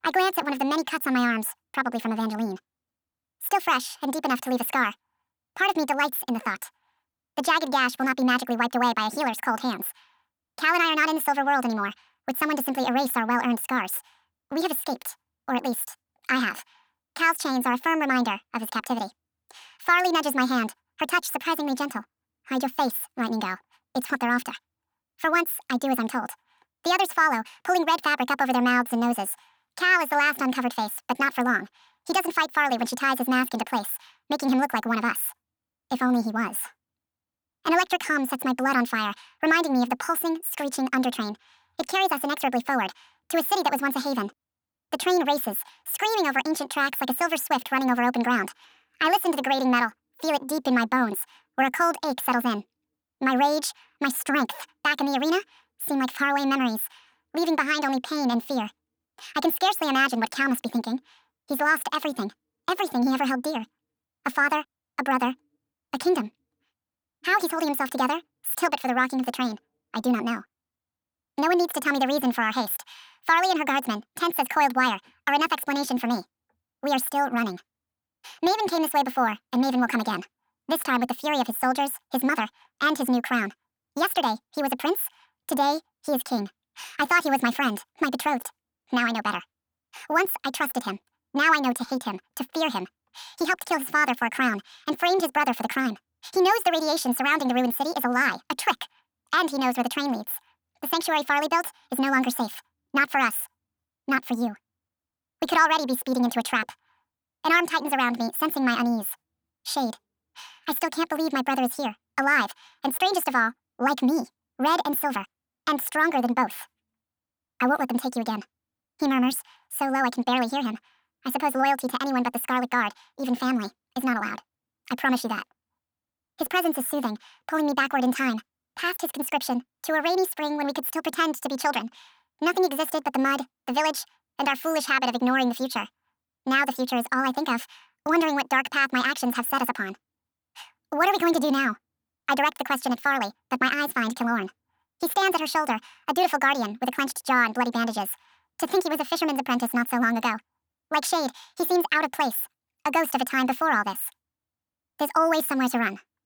I glance at one of the many cuts on my arms, probably from Evangeline. Still fresh and deep enough to leave a scar, part of me delights in the thought. The jagged gash will not be magically wiped away by a healer's cold hands. Cal and I are not in the Silver World anymore with someone to simply erase our well-earned scars we have escaped or at least i have cal's chains are a firm reminder of his captivity farley nudges my hand her touch surprisingly gentle hide your face lightning girl it's what they're after for once i do as i'm told the others follow pulling red fabric up over their mouths and noses Cal is the last uncovered face, but not for long. He doesn't fight Farley when she ties his mask into place, making him look like one of us. If only he was. An electric hum sets my blood on fire, reminding me of the pulsing, screeching undertrain. It carries us inexorably forward, to a city that was once a haven. The train races. Screaming over ancient tracks like a silver swift running over open ground. I listen to the grating metal, feel it deep in my bones, where a cold ache settles in. My rage, my strength, back in the arena, seem like faraway memories, leaving behind only pain and fear. I can scarcely imagine what Cal must be thinking. He's lost everything, everything he ever held dear. A father, a brother, a kingdom. How he's holding himself together, still but for the rocking of the train, I do not know. No one needs to tell me the reason for our haste. Farley and her guardsmen, tense as coiled wire, are enough explanation for me. We are still running. Maven came this way before, and Maven will come again. This time with the fury of his soldiers, his mother, and his new crown. Yesterday, he was a prince. Today, he is king. I thought he was my friend, my betrothed. Now I know better. Once, I trusted him. Now I know to hate him, to fear him. He helped kill his father for a crown and framed his brother for the crime. He knows the radiation surrounding the ruined city is a lie, a trick. And he knows where the train leads. The sanctuary Farley built is no longer safe. Not for us. Not for you. We could already be speeding into a trap. An arm tightens around me, sensing my unease. Shade. I still can't believe my brother is here, alive, and strangest of all, like me. Red and silver. And stronger than both. I won't let them take you again, he murmurs. So low, I can barely hear him. I suppose loyalty to anyone but the Scarlet Guard, even family, is not allowed. I promise you that. His presence is soothing, pulling me backward in time, past his conscription, to a rainy spring when we could still pretend to be children. Nothing existed but the mud, the village, and our foolish habit of ignoring the future. Now the future is all I think of. Wondering what dark path my actions have set us upon. What are we going to do now? I direct the question at Farley, but my eyes find Killorn. He stands at her shoulder, a dutiful guardian with a clenched jaw and bloody bandages. To think he was a fisherman's apprentice not so long ago. Like Shade, he seems out of place, a ghost of a time before all this. There's always somewhere to run.